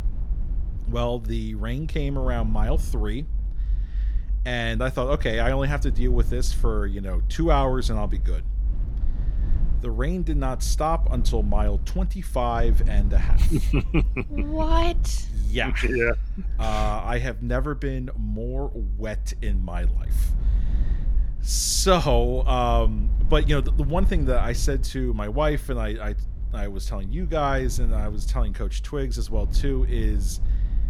Well, the rain came around mile three, and I thought, okay, I only have to deal with this for, you know, two hours and I'll be good the rain did not stop until mile 25 and a half what yeah, yeah. Uh, i have never been more wet in my life so um, but you know the, the one thing that i said to my wife and i i, I was telling you guys and i was telling coach twigs as well too is